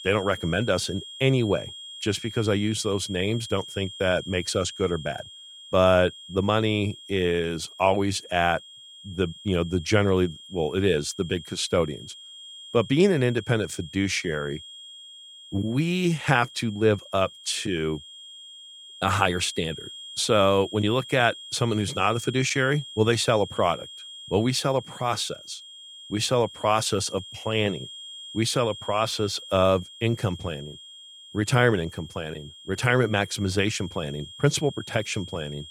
they don't recommend us in any way just because i use those names don't think that makes us good or bad but the money is always at the you know the generally well it is the big custodians but being an independent fiduciary we have to live up to a higher standard so, when you look at someone who's not a fiduciary, well, they sell a product. Well, we sell a process. We sell a process of planning. We sell a process of income planning, retirement income planning, retirement maximization planning, principal protection planning.